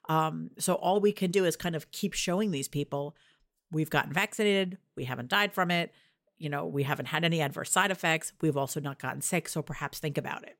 Um, so, all we can do is kind of keep showing these people we've gotten vaccinated, we haven't died from it, you know, we haven't had any adverse side effects, we've also not gotten sick. So, perhaps think about it.